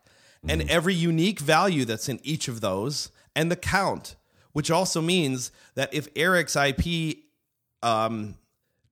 and every unique value that's in each of those, and the count, which also means that if Eric's IP um,